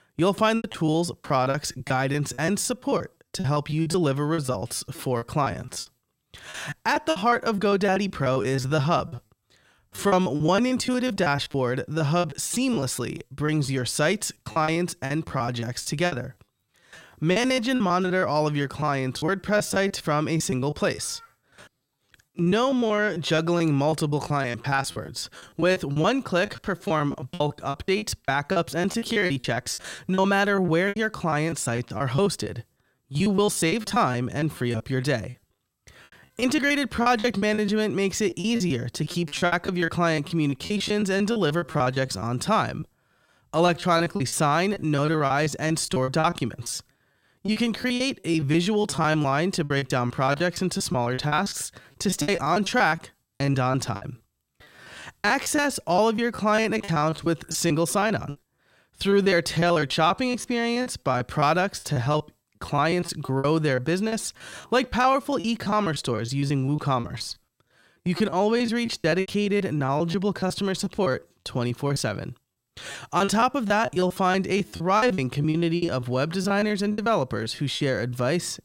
you'll find the tools, products, guidance, and support to help you deliver results for clients. At the heart of GoDaddy Pro is the hub. From one intuitive dashboard, the hub seamlessly brings your sites, clients, and projects together. Manage and monitor all of your client's WordPress sites from a single place. No more juggling multiple client passwords. With one click, perform bulk updates, backups, and security checks no matter where your client sites are hosted. You will save time and free up your day. Integrated project management makes it easier to keep track of your client communications and deliver projects on time. Electronically sign, notarize, and store documents. You can create a visual timeline to break down projects into smaller tasks to stay on track and on time. Access all of your client accounts with single sign on. Through their tailored shopping experience, buy products to help clients grow their business, like powerful e commerce stores using WooCommerce. You can always reach dedicated, knowledgeable customer support 24 7. On top of that, you'll find a thriving community of web designers and developers who share advice,